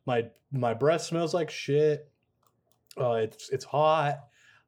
my, my breath smells like shit. Oh, it's, it's hot.